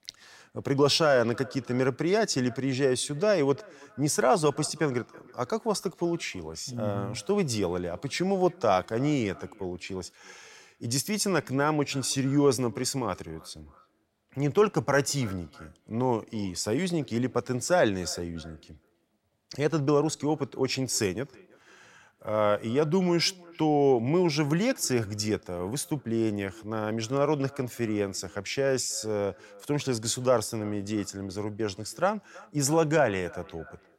приглашая на какие-то мероприятия или приезжая сюда, и вот не сразу, а постепенно говорят, а как у вас так получилось? А... Что вы делали? А почему вот так, а не так получилось? И действительно к нам очень серьезно присматриваются не только противники, но и союзники или потенциальные союзники. Этот белорусский опыт очень ценят. И я думаю, что мы уже в лекциях где-то, в выступлениях, на международных конференциях, общаясь с, в том числе с государственными деятелями зарубежных стран, излагали этот опыт.